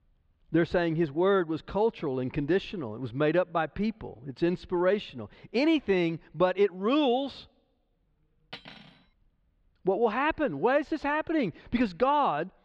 They're saying his word was cultural and conditional, it was made up by people, it's inspirational. Anything but it rules. What will happen? Why is this happening? Because God